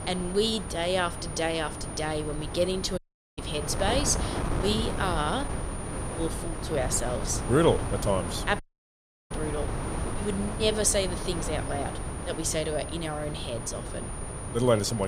And we, day after day after day, when we get into a negative headspace, we are awful to ourselves. Brutal at times. Absolutely brutal. You would never say the things out loud that we say to it in our own heads, often. Let alone to